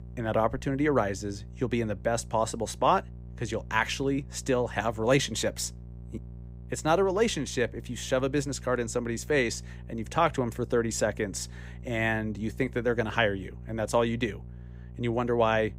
and that opportunity arises, you'll be in the best possible spot because you'll actually still have relationships. It's not a relationship if you shove a business card in somebody's face and you've talked to them for 30 seconds and you think that they're going to hire you and that's all you do. And you wonder why,